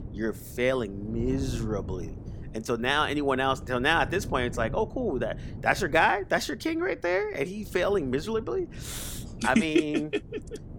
you're failing miserably. And so now anyone else until so now at this point it's like, oh cool, that that's your guy? That's your king right there. And he failing miserably. I mean,